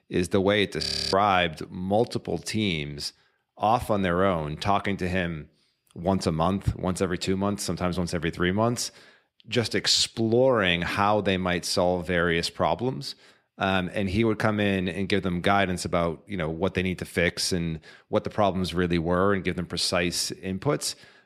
is the way it described multiple teams. Off on their own, talking to him once a month, once every two months, sometimes once every three months, just exploring how they might solve various problems. Um, and he would come in and give them guidance about you know what they need to fix and what the problems really were, and give them precise inputs.